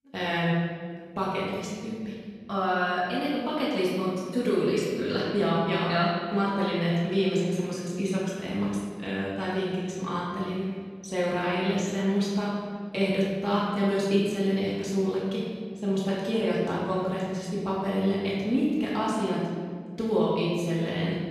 paketlist-tyyppi? Uh, en ehkä paketlist, mutta to-do-list kyllä. Joo, joo. joo, kun mä ajattelin, että viimeiseksi semmoiseksi isoksi teemaksi ää, tai vinkiksi mä ajattelin seuraajille semmoista ehdottaa ja myös itselleni ehkä sullekin semmoista, että kirjoittaa konkreettisesti paperille, että mitkä asiat tuo itselleen